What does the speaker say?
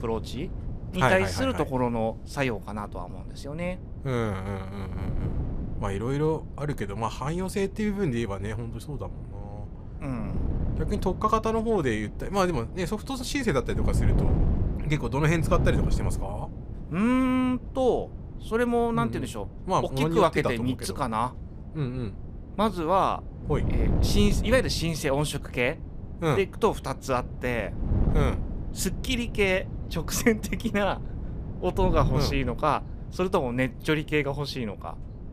ローチ,、うん、ローチに対するはいはいはい、はい、ところの作用かなとは思うんですよね。うんうんうんうんうん。まあいろいろあるけど、まあ汎用性っていう部分で言えばね、本当にそうだもんな。うん。逆に特化型の方で言ったら、まあでもね、ソフトの音声だったりとかすると、結構どの辺使ったりとかしてますか？うーんと、それもなんて言うんでしょう。うんうんまあ、大きく分けて三つかなう。うんうん。まずは、はい。えー、いわゆる音声音色系、うん、でいくと二つあって。うん。スッキリ系直線的な音が欲しいのか、うん、それともねっちょり系が欲しいのか